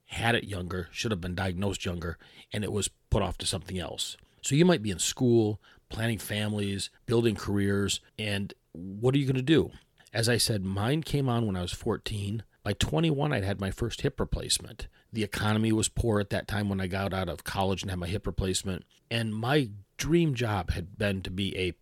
had it younger, should have been diagnosed younger, and it was put off to something else. So you might be in school, planning families, building careers, and what are you going to do? As I said, mine came on when I was 14. By 21, I'd had my first hip replacement. The economy was poor at that time when I got out of college and had my hip replacement. And my... Dream job had been to be a